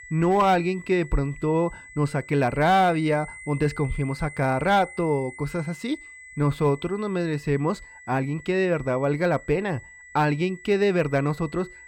no a alguien que de pronto nos saque la rabia o desconfiemos a cada rato o cosas así. Nosotros nos merecemos a alguien que de verdad valga la pena, alguien que de verdad nosotros